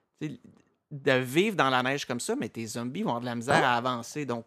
sais, de vivre dans la neige comme ça, mais tes zombies vont avoir de la misère à avancer. Donc,